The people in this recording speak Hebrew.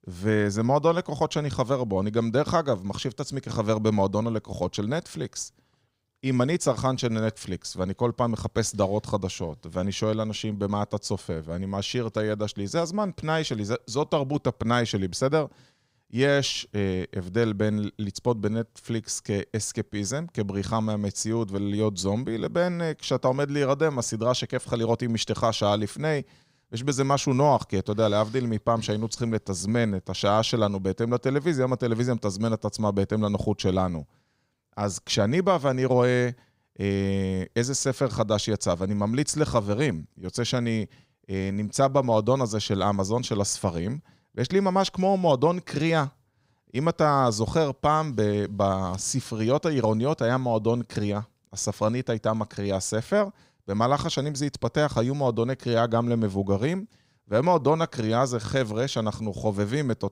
וזה מועדון לקוחות שאני חבר בו, אני גם דרך אגב מחשיב את עצמי כחבר במועדון הלקוחות של נטפליקס. אם אני צרכן של נטפליקס, ואני כל פעם מחפש סדרות חדשות, ואני שואל אנשים במה אתה צופה, ואני מעשיר את הידע שלי, זה הזמן פנאי שלי, זו תרבות הפנאי שלי, בסדר? יש אה, הבדל בין לצפות בנטפליקס כאסקפיזם, כבריחה מהמציאות ולהיות זומבי, לבין אה, כשאתה עומד להירדם, הסדרה שכיף לך לראות עם אשתך שעה לפני. יש בזה משהו נוח, כי אתה יודע, להבדיל מפעם שהיינו צריכים לתזמן את השעה שלנו בהתאם לטלוויזיה, יום הטלוויזיה מתזמן את עצמה בהתאם לנוחות שלנו. אז כשאני בא ואני רואה איזה ספר חדש יצא, ואני ממליץ לחברים, יוצא שאני נמצא במועדון הזה של אמזון של הספרים, ויש לי ממש כמו מועדון קריאה. אם אתה זוכר, פעם בספריות העירוניות היה מועדון קריאה. הספרנית הייתה מקריאה ספר. במהלך השנים זה התפתח, היו מועדוני קריאה גם למבוגרים, ומועדון הקריאה זה חבר'ה שאנחנו חובבים את